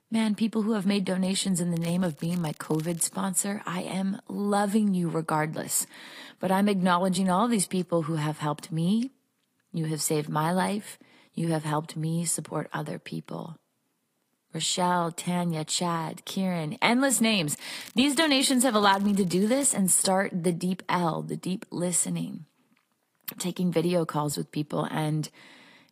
Man, people who have made donations in the name of being my COVID sponsor, I am loving you regardless. But I'm acknowledging all of these people who have helped me. You have saved my life. You have helped me support other people. Rochelle, Tanya, Chad, Kieran, endless names. These donations have allowed me to do this and start the deep L, the deep listening, I'm taking video calls with people and